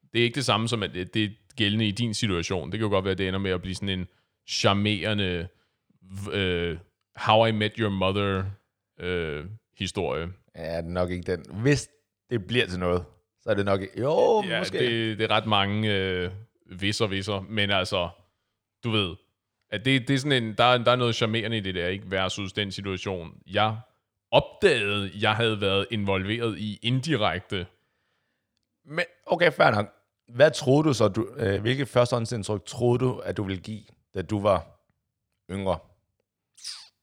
Det er ikke det samme som, at det, det er i din situation. Det kan jo godt være, at det ender med at blive sådan en charmerende uh, how I met your mother-historie. Uh, ja, er det er nok ikke den? Hvis det bliver til noget, så er det nok... Ikke. Jo, ja, måske. Det, det er ret mange uh, visser-visser. Men altså, du ved... At det, det er sådan en, der, der er noget charmerende i det der, ikke? Versus den situation, jeg opdagede, jeg havde været involveret i indirekte. Men, okay, fair han. Hvad troede du så, du, øh, hvilket førstehåndsindtryk troede du, at du ville give, da du var yngre?